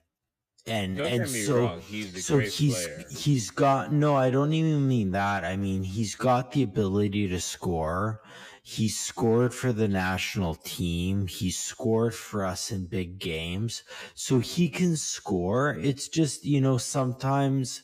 and, and so he's so he's, he's got no, I don't even mean that. I mean he's got the ability to score. He scored for the national team, he scored for us in big games, so he can score. It's just you know, sometimes